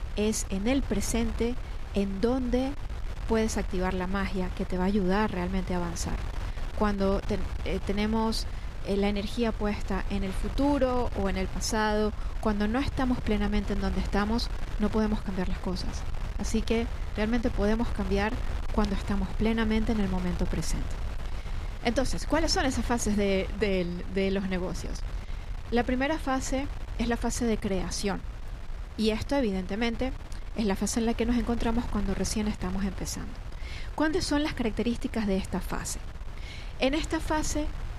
es en el presente en donde puedes activar la magia que te va a ayudar realmente a avanzar. Cuando te, eh, tenemos eh, la energía puesta en el futuro o en el pasado, cuando no estamos plenamente en donde estamos, no podemos cambiar las cosas. Así que realmente podemos cambiar cuando estamos plenamente en el momento presente. Entonces, ¿cuáles son esas fases de, de, de los negocios? La primera fase es la fase de creación. Y esto, evidentemente, es la fase en la que nos encontramos cuando recién estamos empezando. ¿Cuáles son las características de esta fase? En esta fase